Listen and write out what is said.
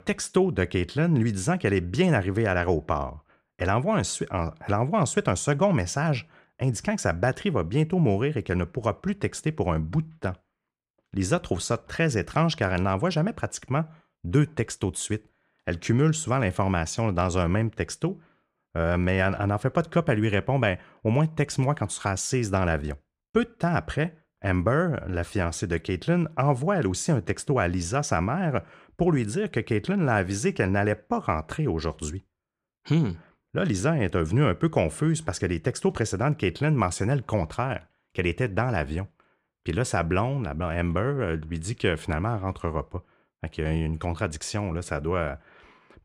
texto de Caitlin lui disant qu'elle est bien arrivée à l'aéroport. Elle envoie, un, elle envoie ensuite un second message indiquant que sa batterie va bientôt mourir et qu'elle ne pourra plus texter pour un bout de temps. Lisa trouve ça très étrange car elle n'envoie jamais pratiquement deux textos de suite. Elle cumule souvent l'information dans un même texto, euh, mais elle, elle n'en fait pas de cop. à lui répond ben, « au moins, texte-moi quand tu seras assise dans l'avion ». Peu de temps après, Amber, la fiancée de Caitlin, envoie elle aussi un texto à Lisa, sa mère, pour lui dire que Caitlin l'a avisé qu'elle n'allait pas rentrer aujourd'hui. Hmm. Là, Lisa est devenue un peu confuse parce que les textos précédents de Caitlin mentionnaient le contraire, qu'elle était dans l'avion. Puis là, sa blonde, la blonde Amber, lui dit que finalement, elle rentrera pas. Il y a une contradiction, là, ça doit.